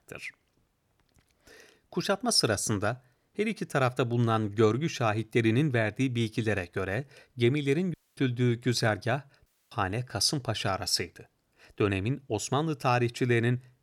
Kuşatma sırasında her iki tarafta bulunan görgü şahitlerinin verdiği bilgilere göre gemilerin yürütüldüğü güzergah Tophane-Kasımpaşa arasıydı. Dönemin Osmanlı tarihçilerinin